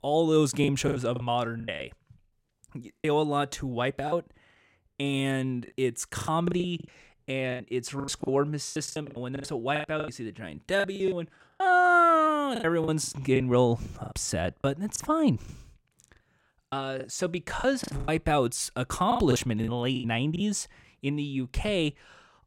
all those game shows of modern day they owe a lot to wipeout and it's comedy and it's risk reward system and when there's a wipeout you see the giant w and, ah, and everyone's getting real upset but that's fine uh, so because of wipeout's accomplishment in the late 90s in the uk